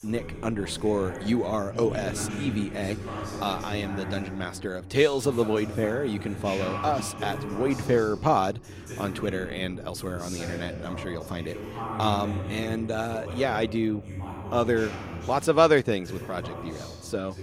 nick underscore uh, I am the dungeon master of tales of the voidfarer you can follow us at voidfarer pod on twitter and elsewhere on the internet i'm sure you'll find it um and uh yeah i do other lots of other things with project derailed so